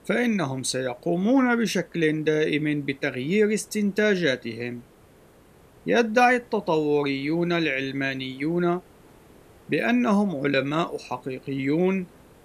فإنهم سيقومون بشكل دائم بتغيير استنتاجاتهم. يدعي التطوريون العلمانيون بأنهم علماء حقيقيون،